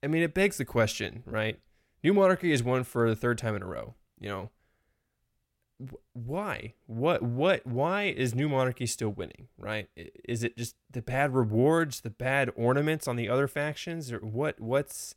I mean, it begs the question, right? New Monarchy is won for the third time in a row, you know? Why what what why is new monarchy still winning right is it just the bad rewards the bad ornaments on the other factions or what what's